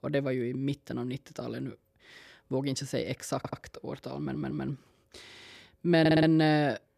Och det var ju i mitten av 90-talet. Nu vågar inte säga exakt årtal. Men, men